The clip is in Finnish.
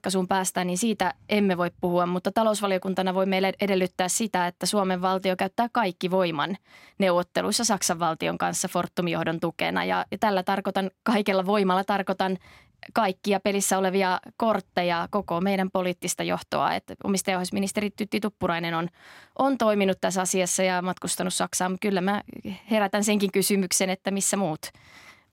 päästään, niin siitä emme voi puhua. Mutta talousvaliokuntana voi meille edellyttää sitä, että Suomen valtio käyttää kaikki voiman neuvotteluissa Saksan valtion kanssa Fortum-johdon tukena. Ja tällä tarkoitan, kaikella voimalla tarkoitan kaikkia pelissä olevia kortteja koko meidän poliittista johtoa. Että Tytti Tuppurainen on, on toiminut tässä asiassa ja matkustanut Saksaan. Kyllä mä herätän senkin kysymyksen, että missä muut